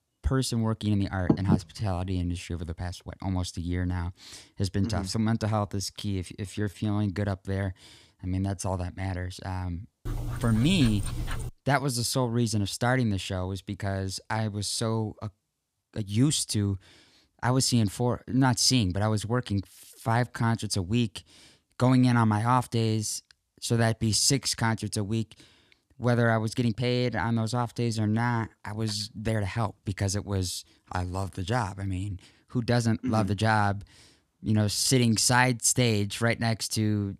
person working in the art and hospitality industry over the past what almost a year now has been mm-hmm. tough. So mental health is key. If if you're feeling good up there, I mean that's all that matters. Um, for me, that was the sole reason of starting the show was because I was so uh, used to. I was seeing four, not seeing, but I was working five concerts a week, going in on my off days. So that'd be six concerts a week. Whether I was getting paid on those off days or not, I was there to help because it was, I love the job. I mean, who doesn't mm-hmm. love the job, you know, sitting side stage right next to